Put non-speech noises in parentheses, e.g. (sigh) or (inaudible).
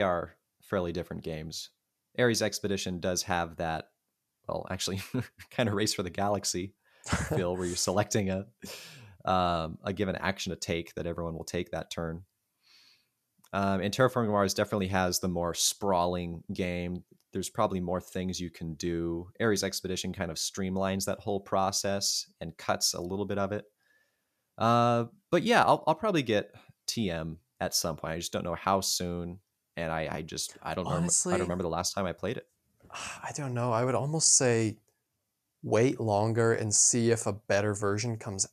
are fairly different games. Ares Expedition does have that, well, actually, (laughs) kind of race for the galaxy, feel where you're selecting a. (laughs) Um, a given action to take that everyone will take that turn. Um, and Terraforming Mars definitely has the more sprawling game. There's probably more things you can do. Ares Expedition kind of streamlines that whole process and cuts a little bit of it. Uh, but yeah, I'll, I'll probably get TM at some point. I just don't know how soon. And I, I just I don't Honestly, know, I don't remember the last time I played it. I don't know. I would almost say wait longer and see if a better version comes